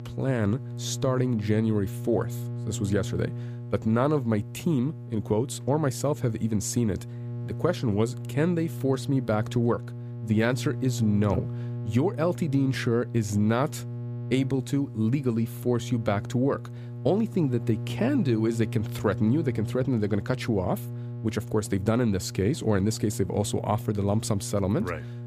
plan starting January 4th. This was yesterday. But none of my team, in quotes, or myself have even seen it. The question was Can they force me back to work? The answer is no. Your LTD insurer is not able to legally force you back to work. Only thing that they can do is they can threaten you. They can threaten that they're going to cut you off, which of course they've done in this case, or in this case, they've also offered the lump sum settlement. Right.